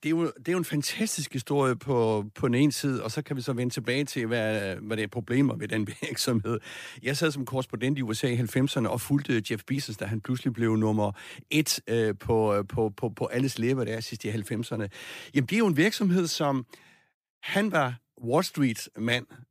det, er, jo, det er jo en fantastisk historie på, på den ene side, og så kan vi så vende tilbage til, hvad, hvad det er problemer ved den virksomhed. Jeg sad som korrespondent i USA i 90'erne og fulgte Jeff Bezos, da han pludselig blev nummer et øh, på, på, på, på, alles lever der sidst i 90'erne. Jamen, det er jo en virksomhed, som han var Wall Street-mand,